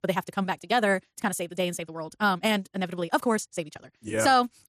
But they have to come back together to kind of save the day and save the world. um and inevitably, of course, save each other. yeah, so